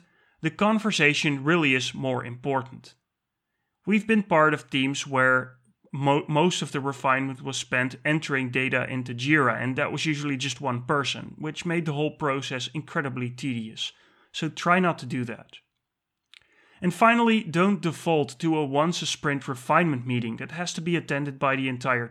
the conversation really is more important. We've been part of teams where most of the refinement was spent entering data into JIRA, and that was usually just one person, which made the whole process incredibly tedious. So try not to do that. And finally, don't default to a once a sprint refinement meeting that has to be attended by the